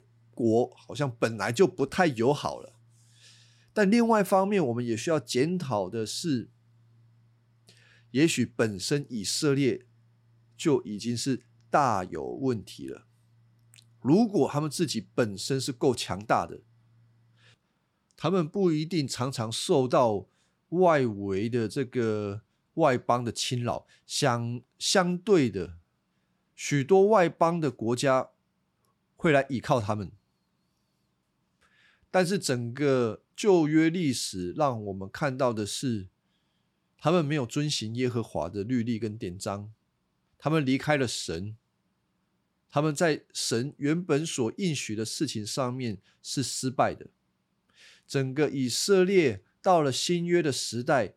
国好像本来就不太友好了。但另外一方面，我们也需要检讨的是，也许本身以色列就已经是大有问题了。如果他们自己本身是够强大的，他们不一定常常受到外围的这个外邦的侵扰，相相对的，许多外邦的国家会来倚靠他们。但是整个旧约历史让我们看到的是，他们没有遵循耶和华的律例跟典章，他们离开了神。他们在神原本所应许的事情上面是失败的。整个以色列到了新约的时代